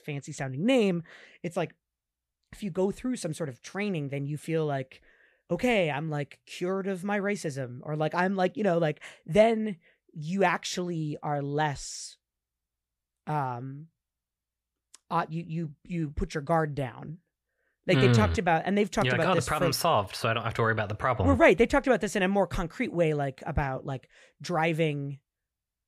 fancy sounding name it's like if you go through some sort of training then you feel like okay I'm like cured of my racism or like I'm like you know like then you actually are less um Ought, you you you put your guard down like mm. they talked about and they've talked You're about like, oh, this problem solved so i don't have to worry about the problem we well, right they talked about this in a more concrete way like about like driving